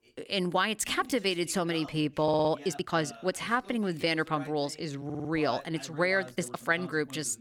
and why it's captivated so many people is because what's happening with vanderpump rules is real and it's rare that this a friend group just